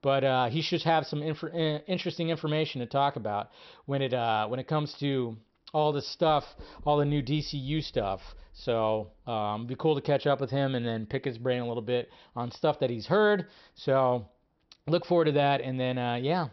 but uh he should have some inf- interesting information to talk about when it uh when it comes to all the stuff, all the new DCU stuff. So, um, be cool to catch up with him and then pick his brain a little bit on stuff that he's heard. So, look forward to that. And then, uh, yeah,